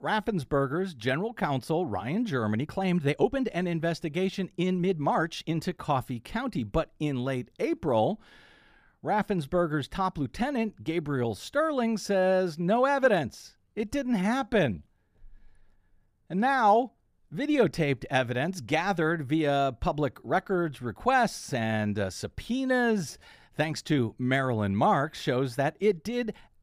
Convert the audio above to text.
raffensberger's general counsel ryan germany claimed they opened an investigation in mid-march into coffee county but in late april raffensberger's top lieutenant gabriel sterling says no evidence it didn't happen and now videotaped evidence gathered via public records requests and uh, subpoenas thanks to marilyn marks shows that it did